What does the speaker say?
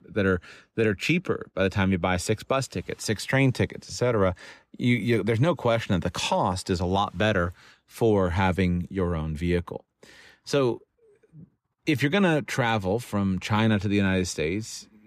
that are that are cheaper by the time you buy six bus tickets, six train tickets, etc. You, you, there's no question that the cost is a lot better for having your own vehicle. So. If you're going to travel from China to the United States,